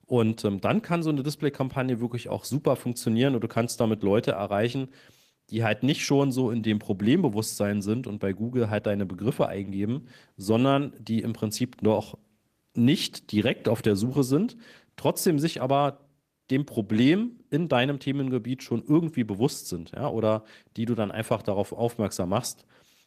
Und ähm, dann kann so eine Display-Kampagne wirklich auch super funktionieren und du kannst damit Leute erreichen, die halt nicht schon so in dem Problembewusstsein sind und bei Google halt deine Begriffe eingeben, sondern die im Prinzip noch nicht direkt auf der Suche sind, trotzdem sich aber dem Problem in deinem Themengebiet schon irgendwie bewusst sind, ja, oder die du dann einfach darauf aufmerksam machst.